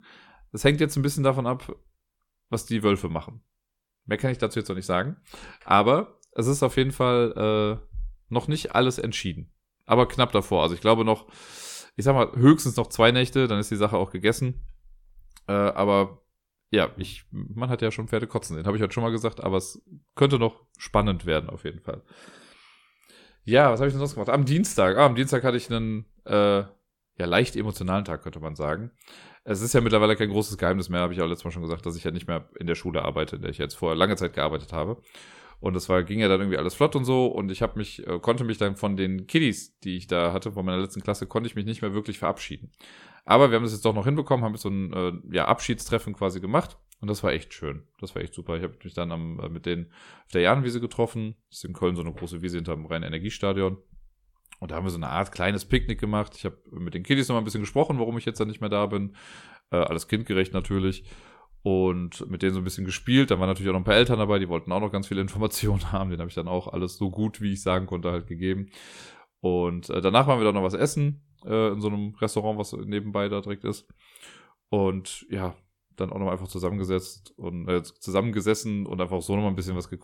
Das hängt jetzt ein bisschen davon ab, was die Wölfe machen. Mehr kann ich dazu jetzt noch nicht sagen. Aber es ist auf jeden Fall äh, noch nicht alles entschieden. Aber knapp davor. Also ich glaube noch, ich sag mal höchstens noch zwei Nächte, dann ist die Sache auch gegessen. Äh, aber ja, ich, man hat ja schon Pferde kotzen habe ich heute schon mal gesagt. Aber es könnte noch spannend werden auf jeden Fall. Ja, was habe ich denn sonst gemacht? Am Dienstag. Ah, am Dienstag hatte ich einen äh, ja, leicht emotionalen Tag, könnte man sagen. Es ist ja mittlerweile kein großes Geheimnis mehr, habe ich auch letztes Mal schon gesagt, dass ich ja nicht mehr in der Schule arbeite, in der ich jetzt vor langer Zeit gearbeitet habe. Und es ging ja dann irgendwie alles flott und so und ich mich, äh, konnte mich dann von den Kiddies, die ich da hatte von meiner letzten Klasse, konnte ich mich nicht mehr wirklich verabschieden. Aber wir haben es jetzt doch noch hinbekommen, haben jetzt so ein äh, ja, Abschiedstreffen quasi gemacht. Und das war echt schön. Das war echt super. Ich habe mich dann am, äh, mit denen auf der Jahrenwiese getroffen. Das ist in Köln so eine große Wiese hinter dem Rhein-Energiestadion. Und da haben wir so eine Art kleines Picknick gemacht. Ich habe mit den Kiddies nochmal ein bisschen gesprochen, warum ich jetzt dann nicht mehr da bin. Äh, alles kindgerecht natürlich. Und mit denen so ein bisschen gespielt. Da waren natürlich auch noch ein paar Eltern dabei. Die wollten auch noch ganz viele Informationen haben. Den habe ich dann auch alles so gut, wie ich sagen konnte, halt gegeben. Und äh, danach waren wir dann auch noch was essen äh, in so einem Restaurant, was nebenbei da direkt ist. Und ja dann auch noch einfach zusammengesetzt und äh, zusammengesessen und einfach so noch mal ein bisschen was